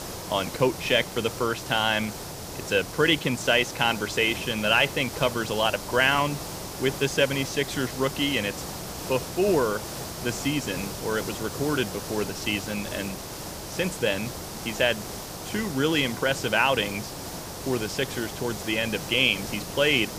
on Coach Check for the first time. It's a pretty concise conversation that I think covers a lot of ground with the 76ers rookie and it's before the season or it was recorded before the season and since then he's had two really impressive outings for the Sixers towards the end of games he's played